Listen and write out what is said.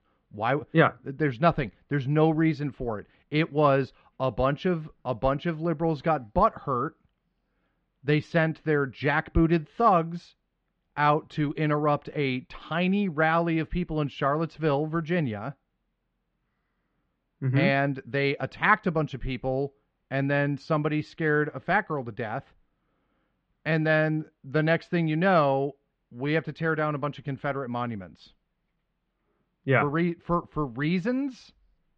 Why? Yeah. There's nothing. There's no reason for it. It was a bunch of a bunch of liberals got butt hurt. They sent their jackbooted thugs. Out to interrupt a tiny rally of people in Charlottesville, Virginia, mm-hmm. and they attacked a bunch of people, and then somebody scared a fat girl to death, and then the next thing you know, we have to tear down a bunch of Confederate monuments. Yeah, for re- for, for reasons,